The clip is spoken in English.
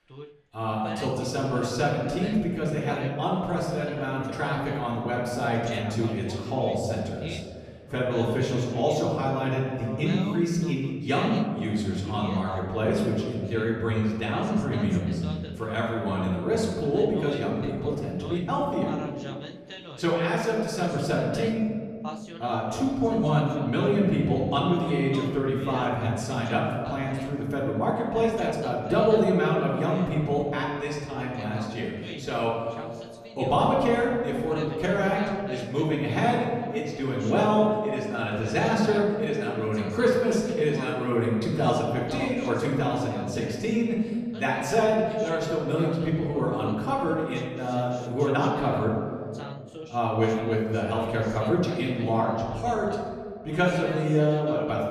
Uh, until December 17th, because they had an unprecedented amount of traffic on the website and to its call centers. Federal officials also highlighted the increase in young users on the marketplace, which in theory brings down premiums for everyone in the risk pool because young people tend to be healthier. So as of December 17th, uh, 2.1 million people under the age of 35 had signed up for plans through the federal marketplace that's about double the amount of young people at this time last year so obamacare the affordable care act is moving ahead it's doing well it is not a disaster it is not ruining christmas it is not ruining 2015 or 2016 that said there are still millions of people who are uncovered in uh, who are not covered uh, with with uh, health care coverage in large part because of the, uh, what, about